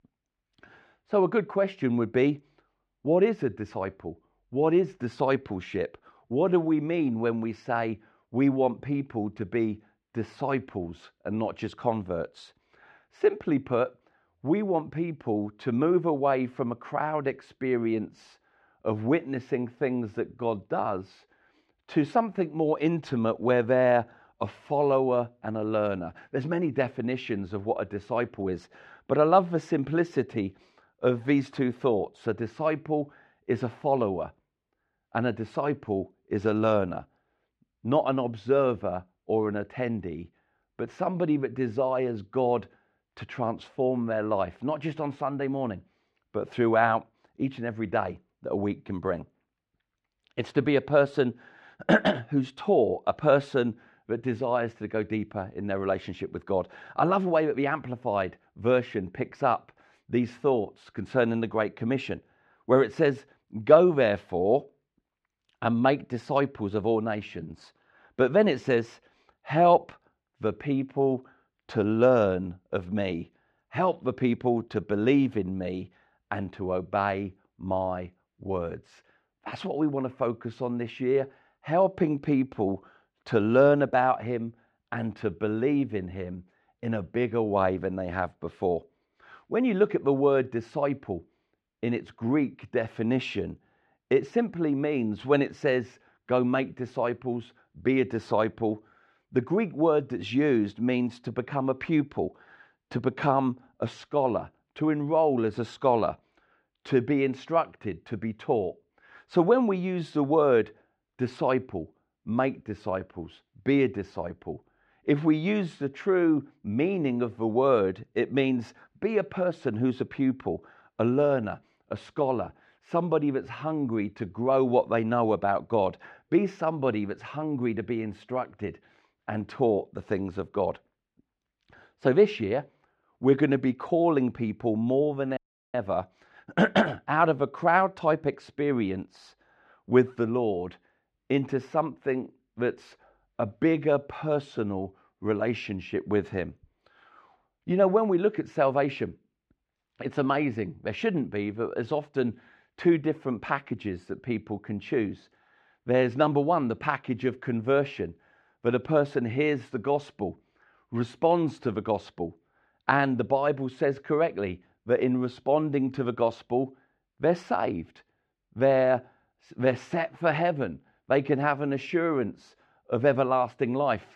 So, a good question would be. What is a disciple? What is discipleship? What do we mean when we say we want people to be disciples and not just converts? Simply put, we want people to move away from a crowd experience of witnessing things that God does to something more intimate where they're a follower and a learner. There's many definitions of what a disciple is, but I love the simplicity of these two thoughts. A disciple is a follower and a disciple is a learner, not an observer or an attendee, but somebody that desires God to transform their life, not just on Sunday morning, but throughout each and every day that a week can bring. It's to be a person who's taught, a person that desires to go deeper in their relationship with God. I love the way that the Amplified version picks up. These thoughts concerning the Great Commission, where it says, Go therefore and make disciples of all nations. But then it says, Help the people to learn of me. Help the people to believe in me and to obey my words. That's what we want to focus on this year helping people to learn about him and to believe in him in a bigger way than they have before. When you look at the word disciple in its Greek definition, it simply means when it says go make disciples, be a disciple. The Greek word that's used means to become a pupil, to become a scholar, to enroll as a scholar, to be instructed, to be taught. So when we use the word disciple, make disciples, be a disciple, if we use the true meaning of the word, it means be a person who's a pupil, a learner, a scholar, somebody that's hungry to grow what they know about God. Be somebody that's hungry to be instructed and taught the things of God. So this year, we're going to be calling people more than ever out of a crowd type experience with the Lord into something that's a bigger personal relationship with Him. You know, when we look at salvation, it's amazing. There shouldn't be, but there's often two different packages that people can choose. There's number one, the package of conversion, that a person hears the gospel, responds to the gospel, and the Bible says correctly that in responding to the gospel, they're saved. They're, they're set for heaven. They can have an assurance of everlasting life